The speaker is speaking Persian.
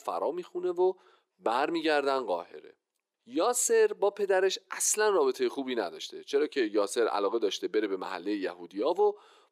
فرا میخونه و برمیگردن قاهره یاسر با پدرش اصلا رابطه خوبی نداشته چرا که یاسر علاقه داشته بره به محله یهودیا و